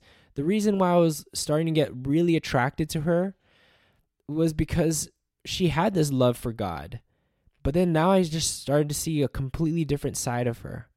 the reason why i was starting to get really attracted to her was because she had this love for god but then now i just started to see a completely different side of her